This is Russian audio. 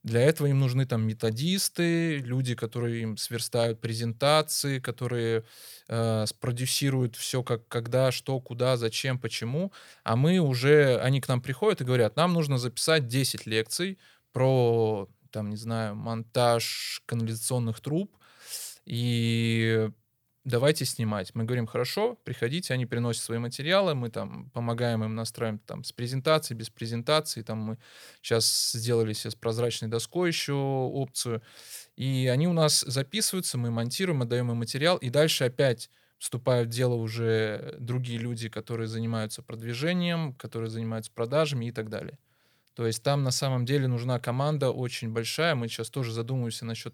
Для этого им нужны там методисты, люди, которые им сверстают презентации, которые э, спродюсируют все как когда, что, куда, зачем, почему. А мы уже, они к нам приходят и говорят, нам нужно записать 10 лекций про там, не знаю, монтаж канализационных труб. И давайте снимать. Мы говорим, хорошо, приходите, они приносят свои материалы, мы там помогаем им настраивать там с презентацией, без презентации, там мы сейчас сделали себе с прозрачной доской еще опцию, и они у нас записываются, мы монтируем, отдаем им материал, и дальше опять вступают в дело уже другие люди, которые занимаются продвижением, которые занимаются продажами и так далее. То есть там на самом деле нужна команда очень большая. Мы сейчас тоже задумываемся